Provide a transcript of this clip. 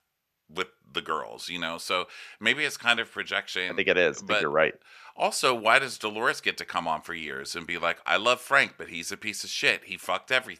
with the girls, you know so maybe it's kind of projection I think it is, but I think you're right. also, why does Dolores get to come on for years and be like, I love Frank, but he's a piece of shit. he fucked